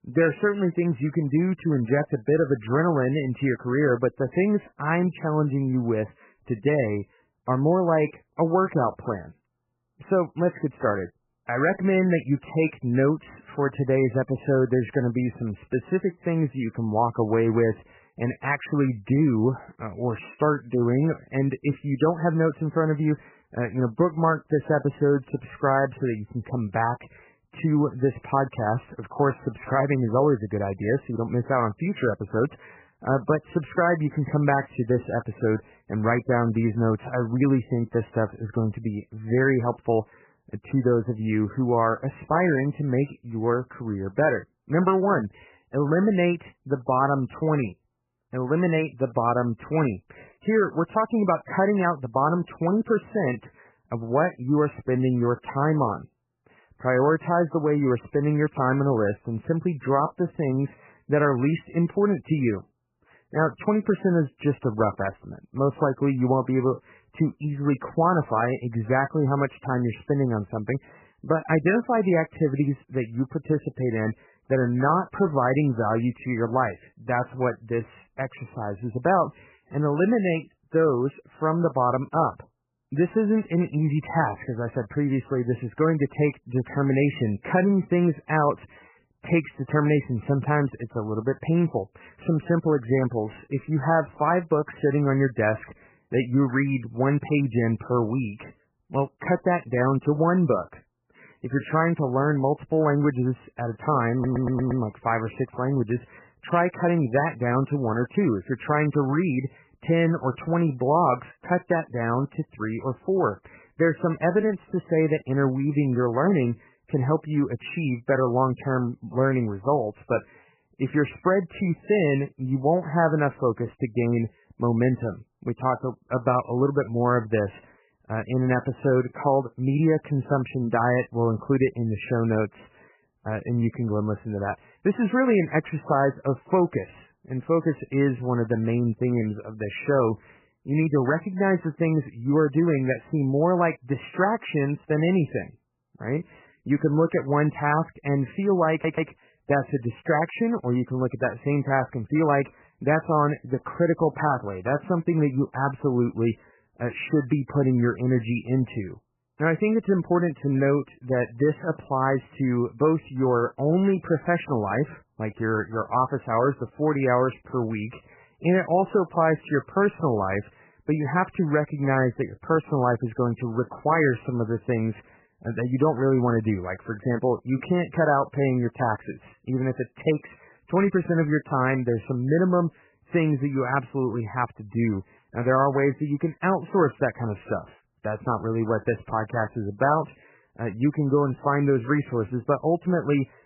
There are certainly things you can do to inject a bit of adrenaline into your career, but the things I'm challenging you with today are more like a workout plan. So let's get started. I recommend that you take notes for today's episode. There's going to be some specific things that you can walk away with and actually do uh, or start doing. And if you don't have notes in front of you, uh, you know, bookmark this episode, subscribe so that you can come back. To this podcast. Of course, subscribing is always a good idea so you don't miss out on future episodes. Uh, but subscribe, you can come back to this episode and write down these notes. I really think this stuff is going to be very helpful to those of you who are aspiring to make your career better. Number one, eliminate the bottom 20. Eliminate the bottom 20. Here we're talking about cutting out the bottom 20% of what you are spending your time on. Prioritize the way you are spending your time in a list and simply drop the things that are least important to you. Now, 20% is just a rough estimate. Most likely, you won't be able to easily quantify exactly how much time you're spending on something, but identify the activities that you participate in that are not providing value to your life. That's what this exercise is about. And eliminate those from the bottom up. This isn't an easy task. As I said previously, this is going to take determination. Cutting things out takes determination. Sometimes it's a little bit painful. Some simple examples if you have five books sitting on your desk that you read one page in per week, well, cut that down to one book. If you're trying to learn multiple languages at a time, like five or six languages, try cutting that down to one or two. If you're trying to read, 10 or 20 blogs, cut that down to three or four. There's some evidence to say that interweaving your learning can help you achieve better long term learning results, but if you're spread too thin, you won't have enough focus to gain momentum. We talked about a little bit more of this uh, in an episode called Media Consumption Diet. We'll include it in the show notes. Uh, and you can go and listen to that. This is really an exercise of focus, and focus is one of the main themes of this show. You need to recognize the things you are doing that seem more like distractions than anything, right? You can look at one task and feel like that's a distraction, or you can look at that same task and feel like that's on the critical pathway. That's something that you absolutely uh, should be putting your energy into. Now, I think it's important to note that this applies to both your only professional life, like your, your office hours, the 40 hours per week, and it also applies to your personal life. But you have to recognize that your personal life is going to require some of the things that you don't really want to do. Like, for example, you can't cut out paying your taxes. Even if it takes 20% of your time, there's some minimum things that you absolutely have to do. Now, there are ways that you can outsource that kind of stuff that's not really what this podcast is about uh, you can go and find those resources but ultimately